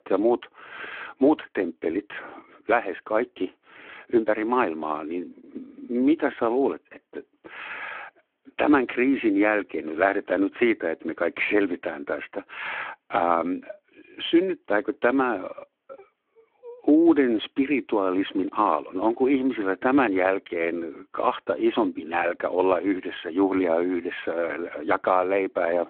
ja muut, muut, temppelit, lähes kaikki ympäri maailmaa. Niin mitä sä luulet, että tämän kriisin jälkeen, nyt lähdetään nyt siitä, että me kaikki selvitään tästä, ähm, Synnyttääkö tämä Uuden spiritualismin aalon. Onko ihmisillä tämän jälkeen kahta isompi nälkä olla yhdessä, juhlia yhdessä, jakaa leipää ja